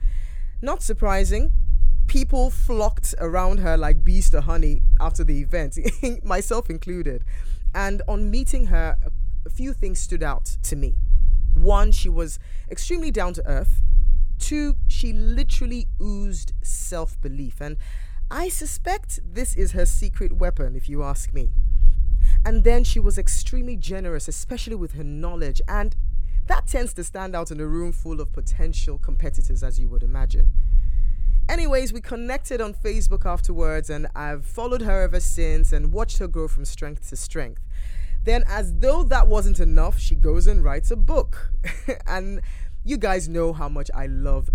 Not surprising, people flocked around her like bees to honey after the event, myself included. And on meeting her, a few things stood out to me. One, she was extremely down to earth. Two, she literally oozed self belief. And I suspect this is her secret weapon, if you ask me and then she was extremely generous especially with her knowledge and that tends to stand out in a room full of potential competitors as you would imagine anyways we connected on facebook afterwards and i've followed her ever since and watched her grow from strength to strength then as though that wasn't enough she goes and writes a book and you guys know how much i love